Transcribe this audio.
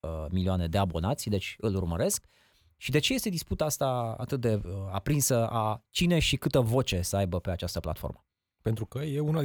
milioane de abonați Deci îl urmăresc Și de ce este disputa asta atât de aprinsă A cine și câtă voce să aibă pe această platformă? Pentru că e una